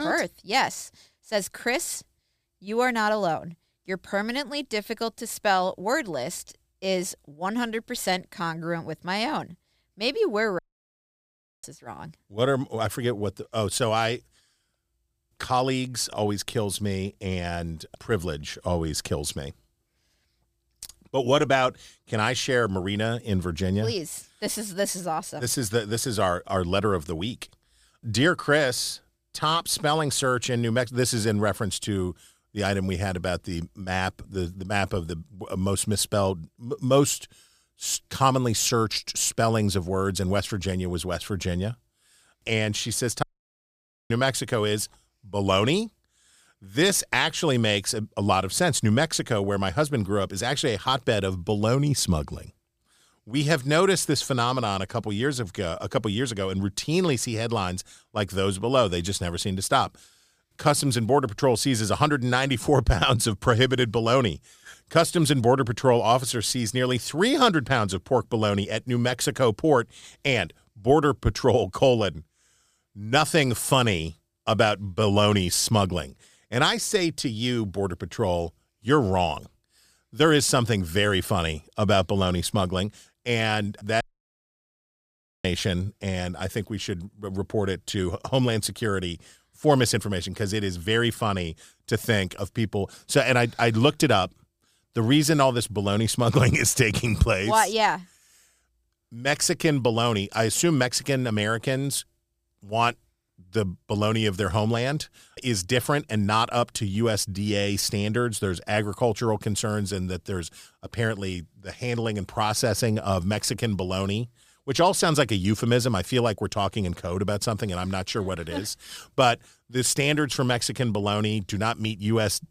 Perth. Yes, says Chris. You are not alone. Your permanently difficult to spell word list is one hundred percent congruent with my own. Maybe we're right else is wrong. What are I forget what the oh so I colleagues always kills me and privilege always kills me but what about can i share marina in virginia please this is this is awesome this is the this is our, our letter of the week dear chris top spelling search in new mexico this is in reference to the item we had about the map the, the map of the most misspelled most commonly searched spellings of words in west virginia was west virginia and she says top new mexico is baloney this actually makes a, a lot of sense new mexico where my husband grew up is actually a hotbed of baloney smuggling we have noticed this phenomenon a couple, years of go, a couple years ago and routinely see headlines like those below they just never seem to stop customs and border patrol seizes 194 pounds of prohibited baloney customs and border patrol officer sees nearly 300 pounds of pork baloney at new mexico port and border patrol colon nothing funny about baloney smuggling. And I say to you border patrol, you're wrong. There is something very funny about baloney smuggling, and that misinformation, and I think we should report it to Homeland Security for misinformation cuz it is very funny to think of people So and I I looked it up. The reason all this baloney smuggling is taking place. What yeah. Mexican baloney. I assume Mexican Americans want the baloney of their homeland is different and not up to USDA standards. There's agricultural concerns, and that there's apparently the handling and processing of Mexican baloney, which all sounds like a euphemism. I feel like we're talking in code about something, and I'm not sure what it is. but the standards for Mexican baloney do not meet US